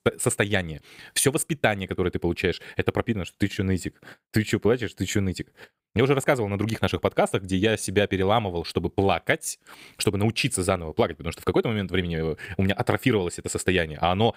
состояние, все воспитание, которое ты получаешь, это пропитано, что ты че нытик, ты че плачешь, ты че нытик. Я уже рассказывал на других наших подкастах, где я себя переламывал, чтобы плакать, чтобы научиться заново плакать, потому что в какой-то момент времени у меня атрофировалось это состояние, а оно